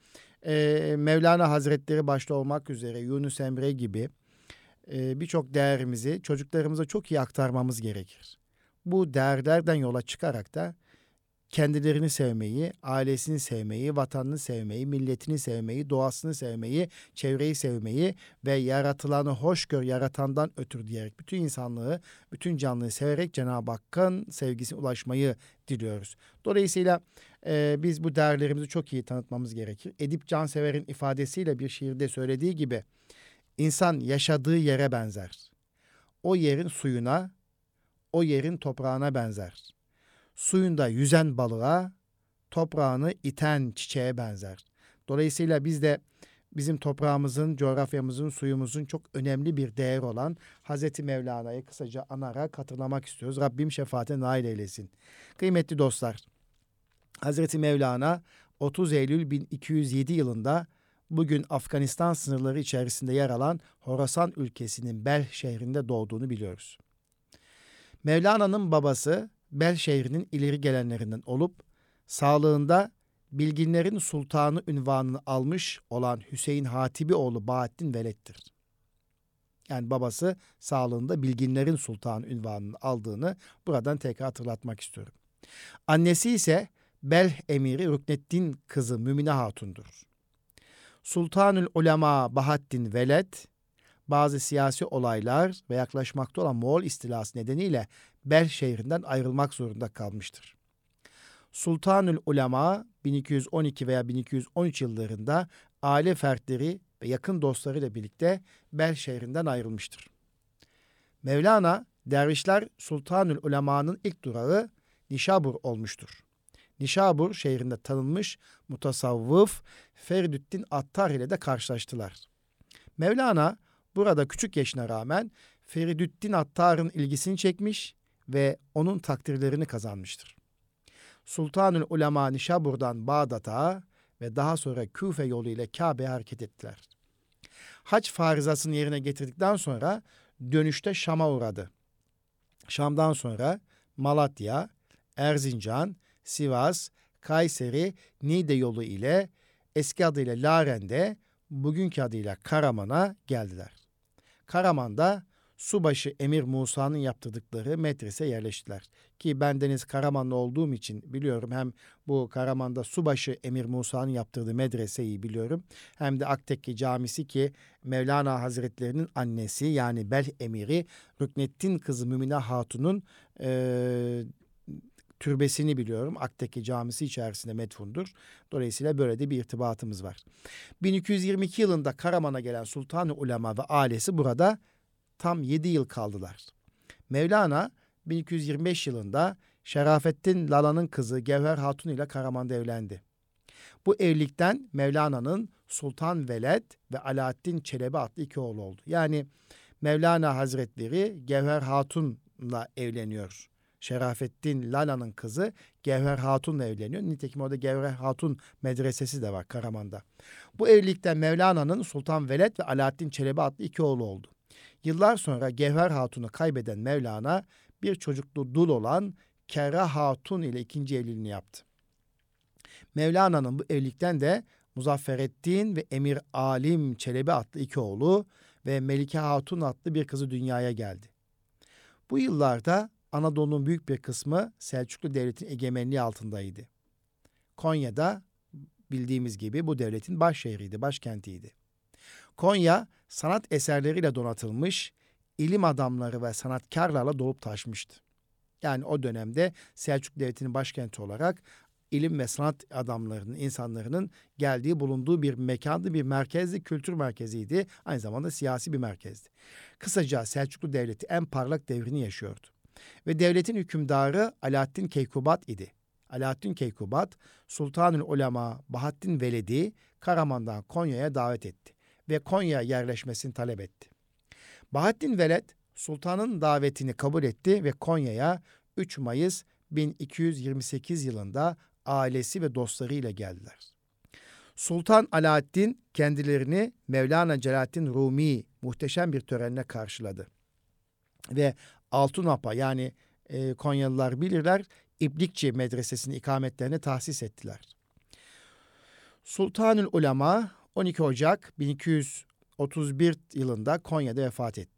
e, Mevlana Hazretleri başta olmak üzere Yunus Emre gibi e, birçok değerimizi çocuklarımıza çok iyi aktarmamız gerekir. Bu değerlerden yola çıkarak da. Kendilerini sevmeyi, ailesini sevmeyi, vatanını sevmeyi, milletini sevmeyi, doğasını sevmeyi, çevreyi sevmeyi ve yaratılanı hoş gör yaratandan ötürü diyerek bütün insanlığı, bütün canlıyı severek Cenab-ı Hakk'ın sevgisine ulaşmayı diliyoruz. Dolayısıyla e, biz bu değerlerimizi çok iyi tanıtmamız gerekir. Edip Cansever'in ifadesiyle bir şiirde söylediği gibi insan yaşadığı yere benzer, o yerin suyuna, o yerin toprağına benzer suyunda yüzen balığa toprağını iten çiçeğe benzer. Dolayısıyla biz de bizim toprağımızın, coğrafyamızın, suyumuzun çok önemli bir değer olan Hazreti Mevlana'yı kısaca anarak hatırlamak istiyoruz. Rabbim şefaate nail eylesin. Kıymetli dostlar, Hazreti Mevlana 30 Eylül 1207 yılında bugün Afganistan sınırları içerisinde yer alan Horasan ülkesinin Bel şehrinde doğduğunu biliyoruz. Mevlana'nın babası Bel şehrinin ileri gelenlerinden olup sağlığında bilginlerin sultanı unvanını almış olan Hüseyin Hatibi oğlu Bahattin Velettir. Yani babası sağlığında bilginlerin sultanı unvanını aldığını buradan tekrar hatırlatmak istiyorum. Annesi ise Bel emiri Rükneddin kızı Mümine Hatun'dur. Sultanül Ulema Bahattin Veled bazı siyasi olaylar ve yaklaşmakta olan Moğol istilası nedeniyle Bel şehrinden ayrılmak zorunda kalmıştır. Sultanül Ulema 1212 veya 1213 yıllarında aile fertleri ve yakın dostlarıyla birlikte Bel şehrinden ayrılmıştır. Mevlana, dervişler Sultanül Ulema'nın ilk durağı Nişabur olmuştur. Nişabur şehrinde tanınmış mutasavvıf Feridüddin Attar ile de karşılaştılar. Mevlana Burada küçük yaşına rağmen Feridüddin Attar'ın ilgisini çekmiş ve onun takdirlerini kazanmıştır. Sultanül Ulema Nişabur'dan Bağdat'a ve daha sonra Küfe yoluyla Kabe'ye hareket ettiler. Haç farizasını yerine getirdikten sonra dönüşte Şam'a uğradı. Şam'dan sonra Malatya, Erzincan, Sivas, Kayseri, Nide yolu ile eski adıyla Laren'de, bugünkü adıyla Karaman'a geldiler. Karaman'da Subaşı Emir Musa'nın yaptırdıkları medrese yerleştiler. Ki ben Deniz Karamanlı olduğum için biliyorum. Hem bu Karaman'da Subaşı Emir Musa'nın yaptırdığı medreseyi biliyorum. Hem de Akteke Camisi ki Mevlana Hazretleri'nin annesi yani Belh Emir'i Rüknettin kızı Mümine Hatun'un... Ee, türbesini biliyorum. Akteki camisi içerisinde metfundur. Dolayısıyla böyle de bir irtibatımız var. 1222 yılında Karaman'a gelen Sultan-ı Ulema ve ailesi burada tam 7 yıl kaldılar. Mevlana 1225 yılında Şerafettin Lala'nın kızı Gevher Hatun ile Karaman'da evlendi. Bu evlilikten Mevlana'nın Sultan Veled ve Alaaddin Çelebi adlı iki oğlu oldu. Yani Mevlana Hazretleri Gevher Hatun'la evleniyor. Şerafettin Lala'nın kızı Gevher Hatun'la evleniyor. Nitekim orada Gevher Hatun medresesi de var Karaman'da. Bu evlilikten Mevlana'nın Sultan Veled ve Alaaddin Çelebi adlı iki oğlu oldu. Yıllar sonra Gevher Hatun'u kaybeden Mevlana bir çocuklu dul olan Kerra Hatun ile ikinci evliliğini yaptı. Mevlana'nın bu evlilikten de Muzafferettin ve Emir Alim Çelebi adlı iki oğlu ve Melike Hatun adlı bir kızı dünyaya geldi. Bu yıllarda Anadolu'nun büyük bir kısmı Selçuklu Devleti'nin egemenliği altındaydı. Konya'da bildiğimiz gibi bu devletin baş şehriydi, başkentiydi. Konya sanat eserleriyle donatılmış, ilim adamları ve sanatkarlarla dolup taşmıştı. Yani o dönemde Selçuklu Devleti'nin başkenti olarak ilim ve sanat adamlarının, insanların geldiği, bulunduğu bir mekandı, bir merkezdi, kültür merkeziydi. Aynı zamanda siyasi bir merkezdi. Kısaca Selçuklu Devleti en parlak devrini yaşıyordu ve devletin hükümdarı Alaaddin Keykubat idi. Alaaddin Keykubat, Sultanül Ulema Bahattin Veledi, Karaman'dan Konya'ya davet etti ve Konya'ya yerleşmesini talep etti. Bahattin Veled, Sultan'ın davetini kabul etti ve Konya'ya 3 Mayıs 1228 yılında ailesi ve dostlarıyla geldiler. Sultan Alaaddin kendilerini Mevlana Celalettin Rumi muhteşem bir törenle karşıladı ve Altunapa yani Konyalılar bilirler İplikçi medresesinin ikametlerini tahsis ettiler. Sultanül Ulema 12 Ocak 1231 yılında Konya'da vefat